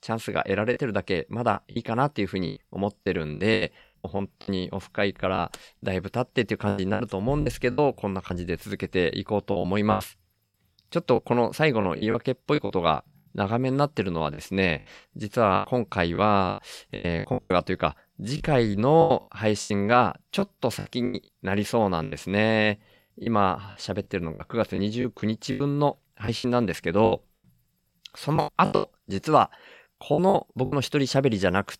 チャンスが得られてるだけ、まだいいかなっていうふうに思ってるんで、もう本当にオフ会からだいぶ経ってっていう感じになると思うんですけど、こんな感じで続けていこうと思います。ちょっとこの最後の言い訳っぽいことが長めになってるのはですね、実は今回は、えー、今回はというか、次回の配信がちょっと先になりそうなんですね。今喋ってるのが9月29日分の配信なんですけど、その後、実は、この僕の一人喋りじゃなく